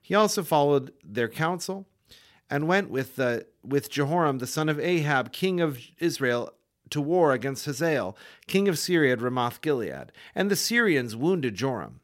He also followed their counsel and went with, uh, with Jehoram the son of Ahab, king of Israel, to war against Hazael, king of Syria at Ramoth Gilead, and the Syrians wounded Joram.